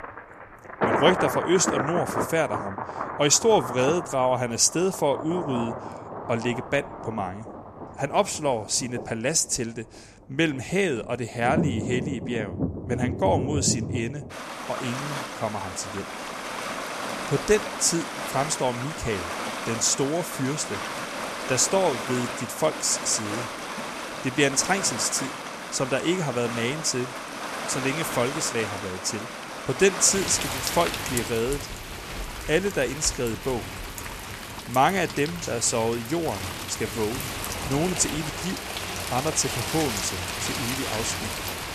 Men rygter fra øst og nord forfærder ham, og i stor vrede drager han sted for at udrydde og lægge band på mange. Han opslår sine palasttelte mellem havet og det herlige hellige bjerg, men han går mod sin ende, og ingen kommer ham til hjælp. På den tid fremstår Mikael, den store fyrste, der står ved dit folks side. Det bliver en trængselstid, som der ikke har været magen til så længe folkeslag har været til. På den tid skal dit folk blive reddet. Alle, der er indskrevet i bogen. Mange af dem, der er sovet i jorden, skal vågne. Nogle til evigt liv, andre til forhåndelse, til evig afsky.